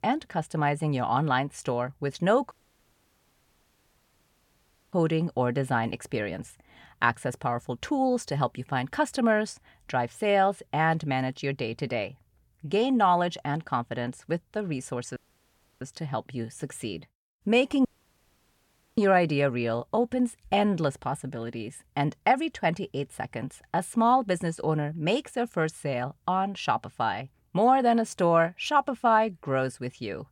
and customizing your online store with no coding or design experience. Access powerful tools to help you find customers, drive sales, and manage your day to day. Gain knowledge and confidence with the resources to help you succeed. Making your idea real opens endless possibilities. And every 28 seconds, a small business owner makes their first sale on Shopify. More than a store, Shopify grows with you.